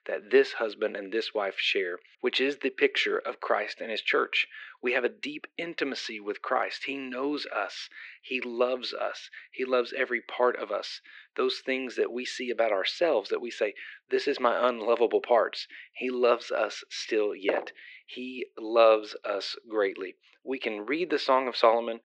that this husband and this wife share, which is the picture of Christ and his church. We have a deep intimacy with Christ. He knows us, he loves us, he loves every part of us. Those things that we see about ourselves that we say, This is my unlovable parts, he loves us still yet. He loves us greatly. We can read the Song of Solomon